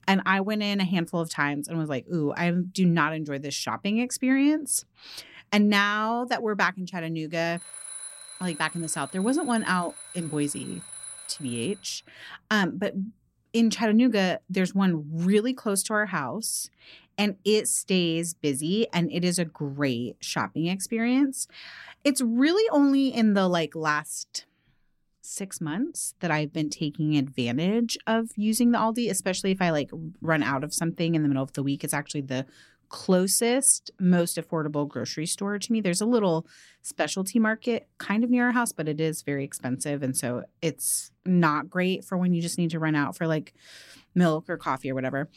And I went in a handful of times and was like, Ooh, I do not enjoy this shopping experience. And now that we're back in Chattanooga, like back in the South, there wasn't one out in Boise, TBH. Um, but in Chattanooga, there's one really close to our house and it stays busy and it is a great shopping experience. It's really only in the like last. Six months that I've been taking advantage of using the Aldi, especially if I like run out of something in the middle of the week. It's actually the closest, most affordable grocery store to me. There's a little specialty market kind of near our house, but it is very expensive. And so it's not great for when you just need to run out for like milk or coffee or whatever.